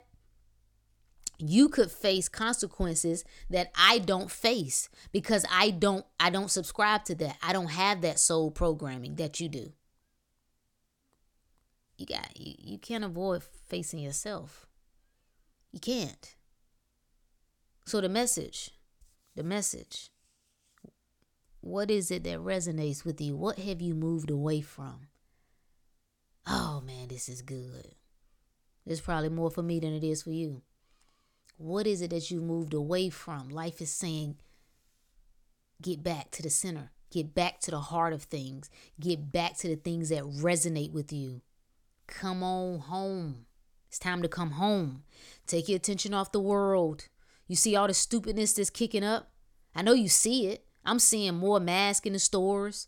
you could face consequences that I don't face because I don't I don't subscribe to that I don't have that soul programming that you do you got you, you can't avoid facing yourself you can't so the message the message what is it that resonates with you what have you moved away from oh man this is good there's probably more for me than it is for you what is it that you've moved away from life is saying. get back to the center get back to the heart of things get back to the things that resonate with you come on home it's time to come home take your attention off the world you see all the stupidness that's kicking up i know you see it. I'm seeing more masks in the stores.